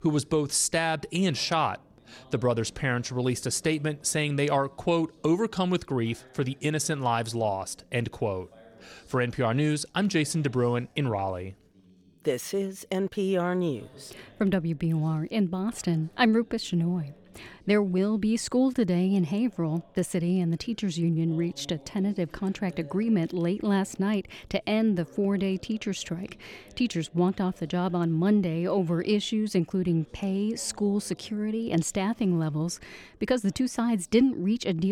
who was both stabbed and shot the brother's parents released a statement saying they are quote overcome with grief for the innocent lives lost end quote for npr news i'm jason de bruin in raleigh this is npr news from WBUR in boston i'm rupus janoy there will be school today in Haverhill. The city and the teachers' union reached a tentative contract agreement late last night to end the four-day teacher strike. Teachers walked off the job on Monday over issues including pay, school security, and staffing levels because the two sides didn't reach a